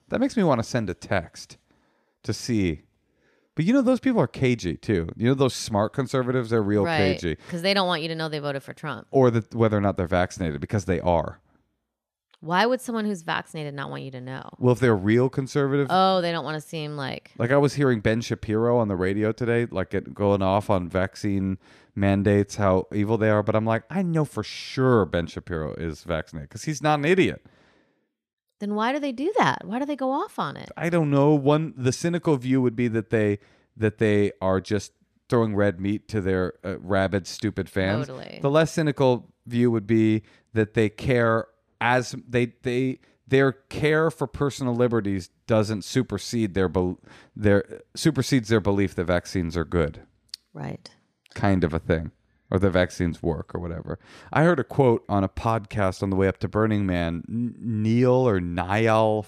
That makes me want to send a text to see. But you know those people are cagey too. You know those smart conservatives they are real right. cagey because they don't want you to know they voted for Trump or the, whether or not they're vaccinated because they are. Why would someone who's vaccinated not want you to know? Well, if they're real conservative, oh, they don't want to seem like like I was hearing Ben Shapiro on the radio today, like it going off on vaccine mandates, how evil they are. But I'm like, I know for sure Ben Shapiro is vaccinated because he's not an idiot and why do they do that? Why do they go off on it? I don't know. One the cynical view would be that they that they are just throwing red meat to their uh, rabid stupid fans. Totally. The less cynical view would be that they care as they they their care for personal liberties doesn't supersede their be- their supersedes their belief that vaccines are good. Right. Kind of a thing. Or the vaccines work, or whatever. I heard a quote on a podcast on the way up to Burning Man. Neil or Niall